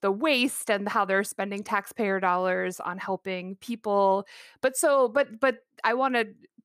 the waste and how they're spending taxpayer dollars on helping people but so but but i want to